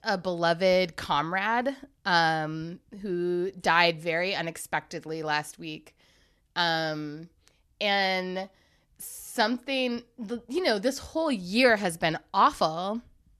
a beloved comrade um, who died very unexpectedly last week um, and something you know this whole year has been awful